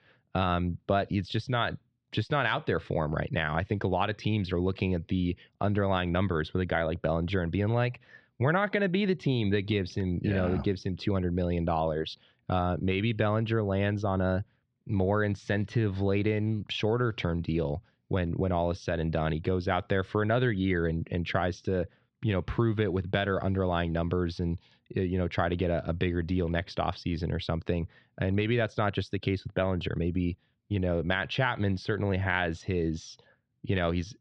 Um, but it's just not, just not out there for him right now. I think a lot of teams are looking at the underlying numbers with a guy like Bellinger and being like, we're not going to be the team that gives him, you yeah. know, that gives him $200 million, uh, maybe Bellinger lands on a more incentive laden, shorter term deal. When when all is said and done, he goes out there for another year and, and tries to you know prove it with better underlying numbers and you know try to get a, a bigger deal next offseason or something. And maybe that's not just the case with Bellinger. Maybe you know Matt Chapman certainly has his you know he's